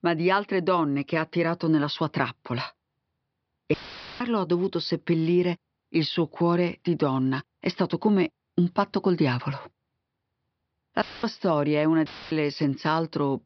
ma di altre donne che ha attirato nella sua trappola e farlo ha dovuto seppellire il suo cuore di donna. È stato come un patto col diavolo. La sua storia è una quelle senz'altro